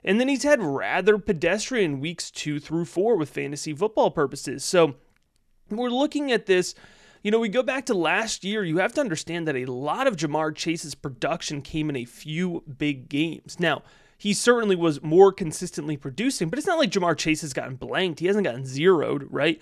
and then he's had rather pedestrian weeks two through four with fantasy football purposes. So we're looking at this. You know, we go back to last year. You have to understand that a lot of Jamar Chase's production came in a few big games. Now, he certainly was more consistently producing, but it's not like Jamar Chase has gotten blanked. He hasn't gotten zeroed, right?